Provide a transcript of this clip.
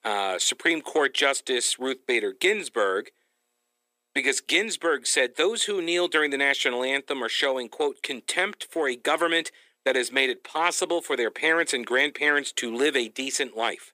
uh, Supreme Court Justice Ruth Bader Ginsburg because Ginsburg said those who kneel during the national anthem are showing, quote, contempt for a government that has made it possible for their parents and grandparents to live a decent life.